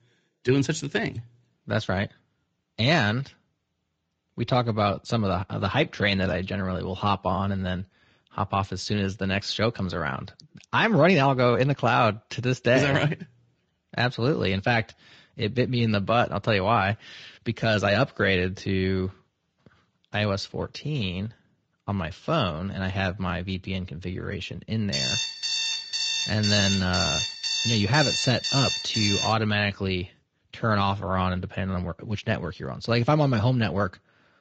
doing such the thing. That's right. And we talk about some of the uh, the hype train that I generally will hop on, and then. Hop off as soon as the next show comes around. I'm running algo in the cloud to this day. Is that right? Absolutely. In fact, it bit me in the butt. And I'll tell you why. Because I upgraded to iOS 14 on my phone, and I have my VPN configuration in there. And then uh, you know you have it set up to automatically turn off or on, and depending on which network you're on. So like if I'm on my home network,